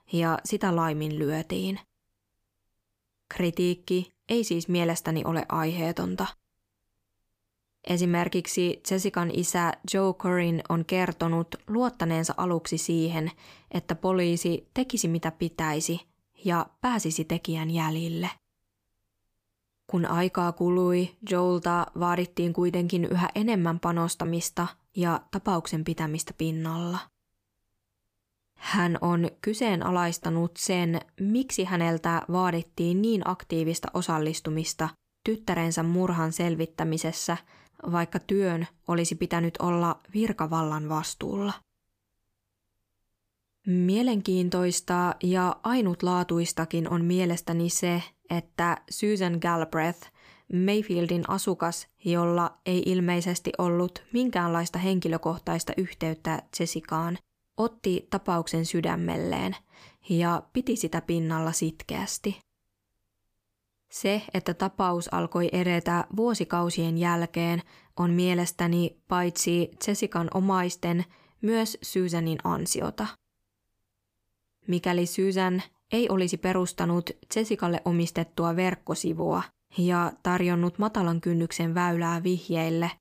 ja sitä laiminlyötiin. Kritiikki ei siis mielestäni ole aiheetonta. Esimerkiksi Cesikan isä Joe Corin on kertonut luottaneensa aluksi siihen, että poliisi tekisi mitä pitäisi ja pääsisi tekijän jäljille. Kun aikaa kului, Joelta vaadittiin kuitenkin yhä enemmän panostamista ja tapauksen pitämistä pinnalla. Hän on kyseenalaistanut sen, miksi häneltä vaadittiin niin aktiivista osallistumista tyttärensä murhan selvittämisessä, vaikka työn olisi pitänyt olla virkavallan vastuulla. Mielenkiintoista ja ainutlaatuistakin on mielestäni se, että Susan Galbraith, Mayfieldin asukas, jolla ei ilmeisesti ollut minkäänlaista henkilökohtaista yhteyttä Jessicaan, otti tapauksen sydämelleen ja piti sitä pinnalla sitkeästi. Se, että tapaus alkoi eretä vuosikausien jälkeen, on mielestäni paitsi Cesikan omaisten myös Susanin ansiota. Mikäli Sysän ei olisi perustanut Cesikalle omistettua verkkosivua ja tarjonnut matalan kynnyksen väylää vihjeille,